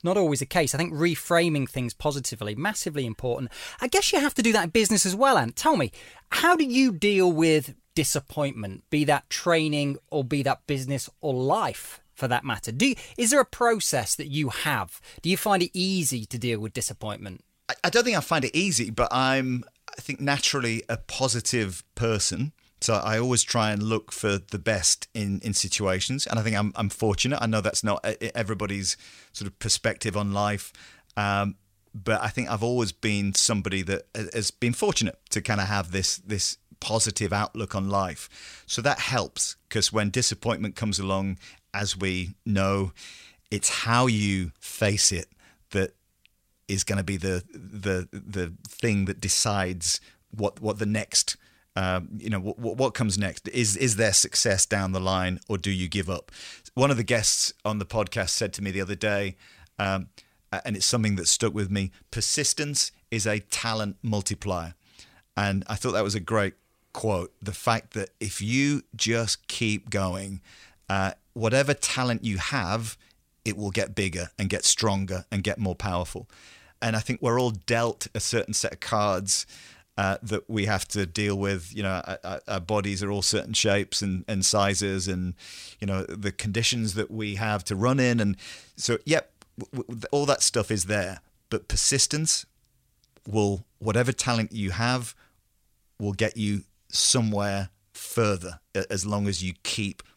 Not always the case. I think reframing things positively massively important. I guess you have to do that in business as well. And tell me, how do you deal with? disappointment be that training or be that business or life for that matter do you, is there a process that you have do you find it easy to deal with disappointment I, I don't think i find it easy but i'm i think naturally a positive person so i always try and look for the best in in situations and i think i'm, I'm fortunate i know that's not everybody's sort of perspective on life um, but i think i've always been somebody that has been fortunate to kind of have this this positive outlook on life so that helps because when disappointment comes along as we know it's how you face it that is going to be the the the thing that decides what what the next um, you know what, what comes next is is there success down the line or do you give up one of the guests on the podcast said to me the other day um, and it's something that stuck with me persistence is a talent multiplier and I thought that was a great Quote the fact that if you just keep going, uh, whatever talent you have, it will get bigger and get stronger and get more powerful. And I think we're all dealt a certain set of cards uh, that we have to deal with. You know, our, our bodies are all certain shapes and, and sizes, and you know the conditions that we have to run in. And so, yep, w- w- all that stuff is there. But persistence will, whatever talent you have, will get you somewhere further as long as you keep